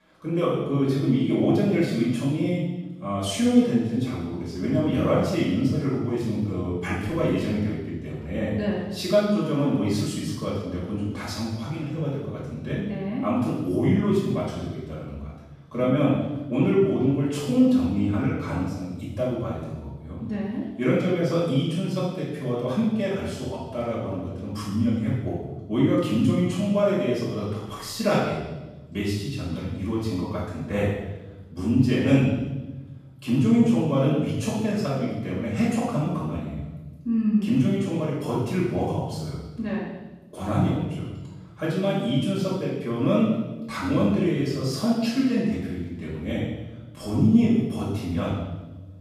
근데 그 지금 이게 오전 10시 의총이 수용이 되는지는 잘 모르겠어요. 왜냐하면 11시에 윤석열 후보의 지금 그 발표가 예정이 되어 있기 때문에. 네. 시간 조정은 뭐 있을 수 있을 것 같은데 그건 좀 다시 한번 확인을 해 봐야 될것 같은데. 네. 아무튼 5일로 지금 맞춰지고 있다라는 것. 그러면 음. 오늘 모든 걸 총정리할 가능성이 있다고 봐야 되는 거고요. 네. 이런 점에서 이준석 대표와도 함께 갈수 없다라고 하는 것들은 분명히 했고, 오히려 김종인 총괄에 대해서보다 더 확실하게 메시지 전달은 이루어진 것 같은데, 문제는 김종인 총괄은 위촉된 사람이기 때문에 해촉하면 그만이에요. 음. 김종인 총괄이 버틸 뭐가 없어요. 네. 권한이 없죠. 하지만 이준석 대표는 당원들에 의해서 선출된 대표이기 때문에 본인이 버티면